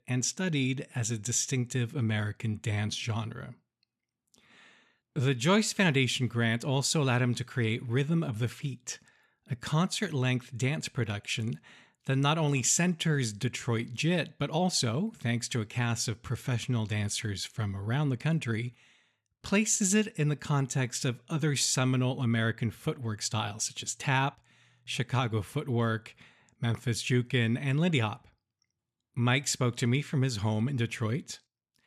and studied as a distinctive American dance genre. The Joyce Foundation grant also allowed him to create Rhythm of the Feet, a concert length dance production that not only centers Detroit jit, but also, thanks to a cast of professional dancers from around the country, places it in the context of other seminal American footwork styles such as tap. Chicago footwork, Memphis Jukin, and Lindy Hop. Mike spoke to me from his home in Detroit.